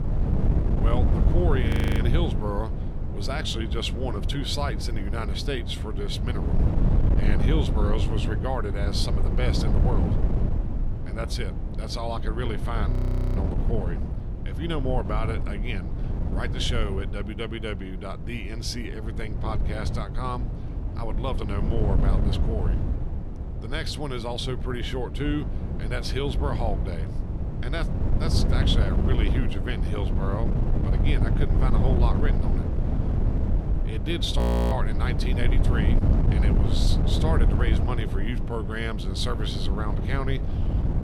Well, the quarry in Hillsborough was actually just one of two sites in the United States for this mineral. And Hillsborough's was regarded as some of the best in the world. And that's it. That's all I could really find on the quarry. If you know more about it, again, write the show at www.dnceverythingpodcast.com. I would love to know more about this quarry. The next one is also pretty short, too, and that's Hillsborough Hog Day. And that's, that's actually a really huge event in Hillsborough, but again, I couldn't find a whole lot written on it. It did start in 1983, and it was started to raise money for youth programs and services around the county.